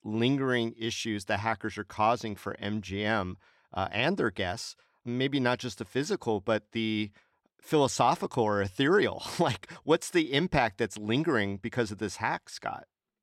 lingering issues that hackers are causing for mgm uh, and their guests maybe not just the physical but the philosophical or ethereal like what's the impact that's lingering because of this hack scott